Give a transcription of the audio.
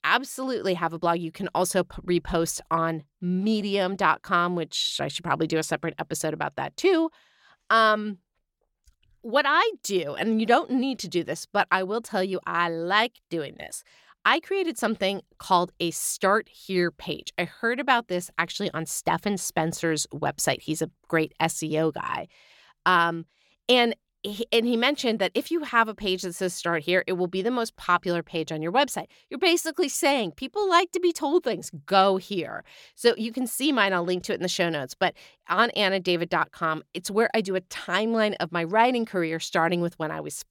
absolutely have a blog. You can also repost on medium.com, which I should probably do a separate episode about that too. Um, what I do, and you don't need to do this, but I will tell you, I like doing this. I created something called a start here page. I heard about this actually on Stefan Spencer's website. He's a great SEO guy. Um, and and he mentioned that if you have a page that says start here it will be the most popular page on your website you're basically saying people like to be told things go here so you can see mine i'll link to it in the show notes but on anna david.com it's where i do a timeline of my writing career starting with when i was